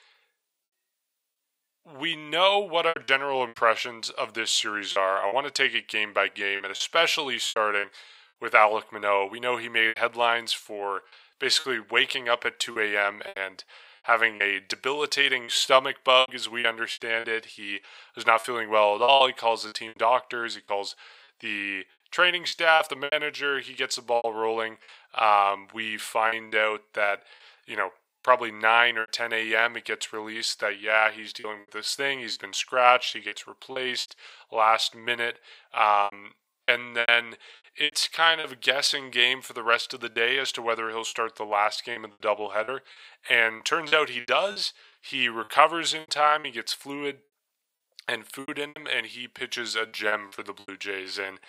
we know what our general impressions of this series are. I want to take it game by game, and especially starting with Alec Monod. We know he made headlines for basically waking up at 2 a.m. and having a debilitating stomach bug, as we understand it. He is not feeling well at all. He calls the team doctors, he calls the training staff, the manager, he gets the ball rolling. Um, we find out that you know probably 9 or 10 a.m. it gets released that yeah he's dealing with this thing he's been scratched he gets replaced last minute um and then it's kind of a guessing game for the rest of the day as to whether he'll start the last game of the doubleheader and turns out he does he recovers in time he gets fluid and food in him and he pitches a gem for the blue jays and